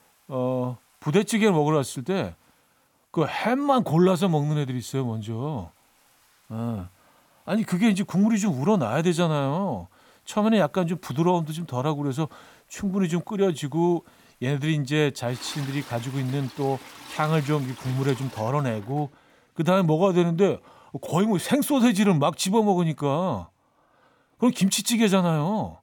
어~ 부대찌개를 먹으러 갔을 때그 햄만 골라서 먹는 애들이 있어요 먼저 어~ 아니 그게 이제 국물이 좀 우러나야 되잖아요 처음에는 약간 좀 부드러움도 좀 덜하고 그래서 충분히 좀 끓여지고 얘들이 이제 자신들이 가지고 있는 또 향을 좀이 국물에 좀 덜어내고 그 다음에 먹어야 되는데, 거의 뭐 생소세지를 막 집어 먹으니까, 그럼 김치찌개잖아요.